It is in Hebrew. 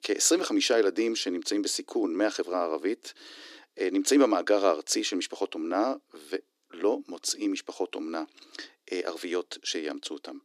כ-25 ילדים שנמצאים בסיכון מהחברה הערבית נמצאים במאגר הארצי של משפחות אומנה, ו... לא מוצאים משפחות אומנה ערביות שיאמצו אותן.